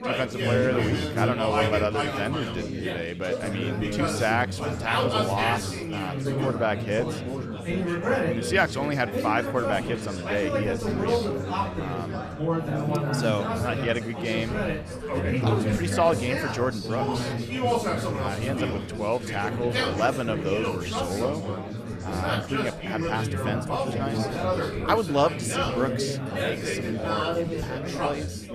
defensive player of the week. I don't know what other defenders did today, but I mean, two sacks, tackles, a loss, uh, three quarterback hits. I mean, the Seahawks only had five quarterback hits on the day, he had three of them. Um, so I thought he had a good game. Thought it was a pretty solid game for Jordan Brooks. Uh, he ends up with 12 tackles, 11 of those were solo, uh, including a had a pass defense, which was nice. I would love to see Brooks make some more impact plays. He's